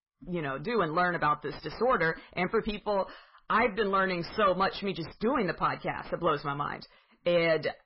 you know, do and learn about this disorder? And for people, I've been learning so much me just doing the podcast, it blows my mind. And